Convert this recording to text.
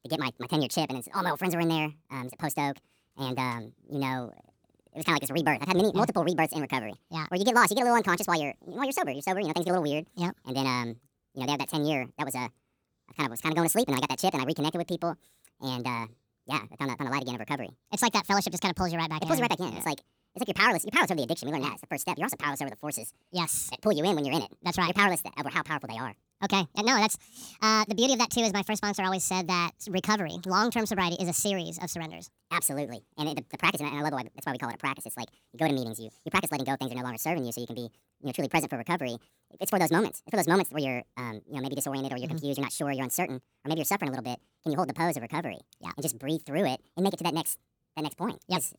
to get my my ten year chip, and then all oh, my old friends were in there. Um is it post oak and um you know it was kind of like this rebirth I've had many yeah. multiple rebirths in recovery, yeah, where you get lost, you get a little unconscious while you're you know, while you're sober, you're sober, you know things get a little weird, yeah, and then um you know they have that ten year that was a uh, I kind of was kind of going to sleep and then I got that chip and I reconnected with people and uh yeah, I found that found the light again of recovery. It's like that fellowship just kind of pulls you right back, it pulls in. you right back in yeah. it's like It's like you're powerless. You're powerless over the addiction. We learned that it's the first step. You're also powerless over the forces that pull you in when you're in it. That's right. You're powerless over how powerful they are. Okay. No, that's uh, the beauty of that too. Is my first sponsor always said that recovery, long-term sobriety, is a series of surrenders. Absolutely. And the the practice, and I love why that's why we call it a practice. It's like you go to meetings. You you practice letting go of things that are no longer serving you, so you can be you know truly present for recovery it's for those moments it's for those moments where you're um, you know maybe disoriented or you're mm-hmm. confused you're not sure you're uncertain or maybe you're suffering a little bit can you hold the pose of recovery yeah. and just breathe through it and make it to that next that next point because